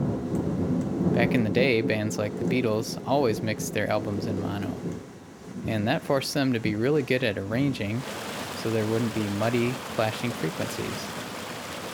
Back in the day, bands like the Beatles always mixed their albums in mono, and that forced them to be really good at arranging so there wouldn't be muddy, clashing frequencies.